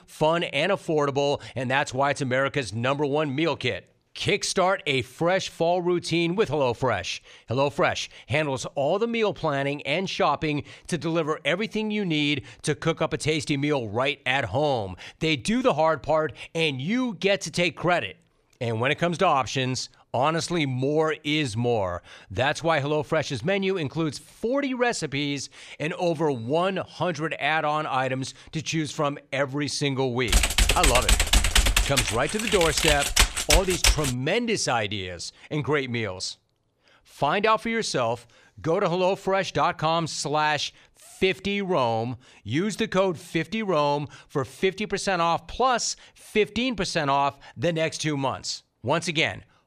fun, and affordable. And that's why it's America's number one meal kit. Kickstart a fresh fall routine with HelloFresh. HelloFresh handles all the meal planning and shopping to deliver everything you need to cook up a tasty meal right at home. They do the hard part and you get to take credit. And when it comes to options, honestly, more is more. That's why HelloFresh's menu includes 40 recipes and over 100 add on items to choose from every single week. I love it. Comes right to the doorstep. All these tremendous ideas and great meals. Find out for yourself. Go to HelloFresh.com slash 50 Rome. Use the code 50 Rome for 50% off plus 15% off the next two months. Once again,